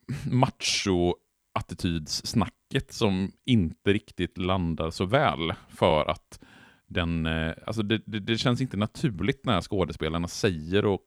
macho-attitydssnacket som inte riktigt landar så väl. För att. Den, alltså det, det, det känns inte naturligt när skådespelarna säger och